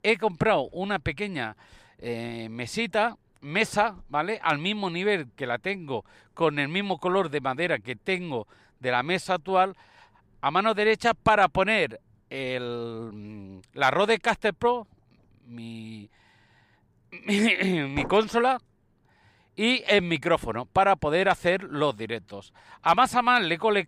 he comprado una pequeña eh, mesita, mesa, ¿vale? Al mismo nivel que la tengo, con el mismo color de madera que tengo de la mesa actual, a mano derecha para poner... El, la Rode Caster Pro mi, mi, mi consola y el micrófono para poder hacer los directos a más a más le, le,